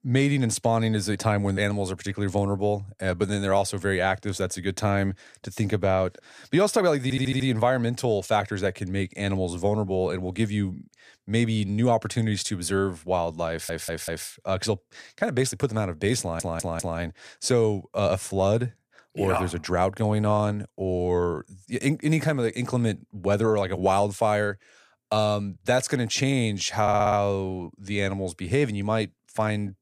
mating and spawning is a time when animals are particularly vulnerable uh, but then they're also very active so that's a good time to think about but you also talk about like the environmental factors that can make animals vulnerable and will give you maybe new opportunities to observe wildlife because uh, they'll kind of basically put them out of baseline so uh, a flood or yeah. if there's a drought going on or in- any kind of like, inclement weather or like a wildfire um, that's going to change how the animals behave, and you might find